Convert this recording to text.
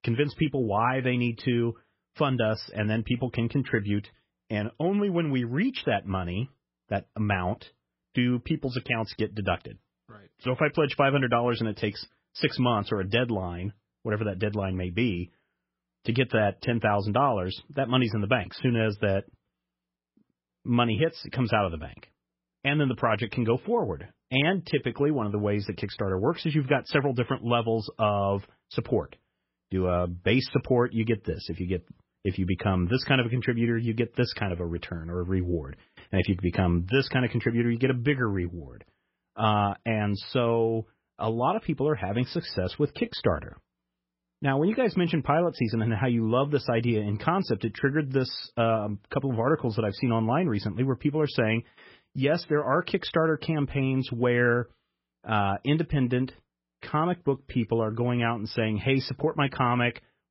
convince people why they need to fund us, and then people can contribute. And only when we reach that money, that amount, do people's accounts get deducted. Right. So if I pledge five hundred dollars and it takes six months or a deadline, whatever that deadline may be, to get that ten thousand dollars, that money's in the bank. Soon as that money hits, it comes out of the bank. And then the project can go forward. And typically one of the ways that Kickstarter works is you've got several different levels of support. Do a base support, you get this. If you get if you become this kind of a contributor, you get this kind of a return or a reward. And if you become this kind of contributor, you get a bigger reward. Uh, and so a lot of people are having success with Kickstarter. Now, when you guys mentioned pilot season and how you love this idea in concept, it triggered this uh, couple of articles that I've seen online recently where people are saying, yes, there are Kickstarter campaigns where uh, independent comic book people are going out and saying, hey, support my comic